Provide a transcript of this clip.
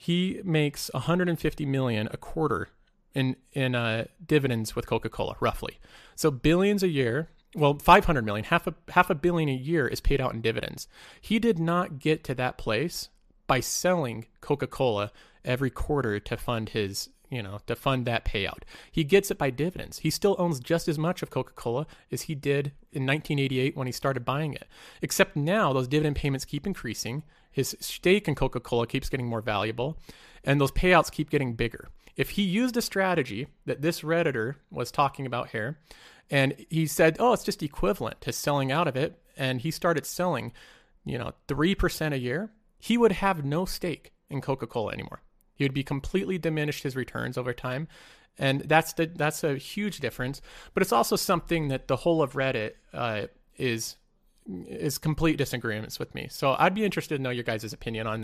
He makes 150 million a quarter in in uh, dividends with Coca-Cola, roughly. So billions a year. Well, 500 million, half a half a billion a year is paid out in dividends. He did not get to that place by selling Coca-Cola every quarter to fund his. You know, to fund that payout, he gets it by dividends. He still owns just as much of Coca Cola as he did in 1988 when he started buying it. Except now, those dividend payments keep increasing. His stake in Coca Cola keeps getting more valuable, and those payouts keep getting bigger. If he used a strategy that this Redditor was talking about here, and he said, oh, it's just equivalent to selling out of it, and he started selling, you know, 3% a year, he would have no stake in Coca Cola anymore. He would be completely diminished his returns over time. And that's the, that's a huge difference. But it's also something that the whole of Reddit uh, is is complete disagreements with me. So I'd be interested to know your guys' opinion on